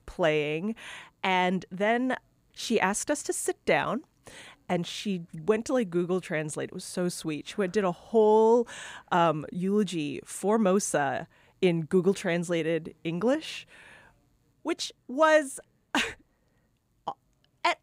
playing and then she asked us to sit down and she went to like google translate it was so sweet she did a whole um, eulogy for mosa in google translated english which was at